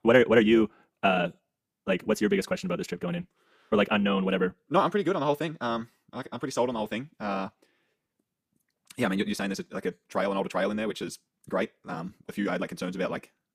What are what are you? uh like what's your biggest question about this trip going in? Or like unknown, whatever? No, I'm pretty good on the whole thing. Um I like, I'm pretty sold on the whole thing. Uh yeah, I mean you're you're saying there's a, like a trail, an older trail in there, which is great. Um a few I had like concerns about like